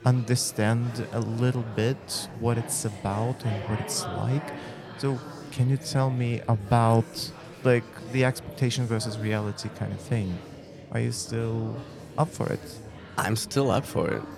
understand a little bit what it's about and what it's like. So, can you tell me about like the expectation versus reality kind of thing? Are you still up for it i'm still up for it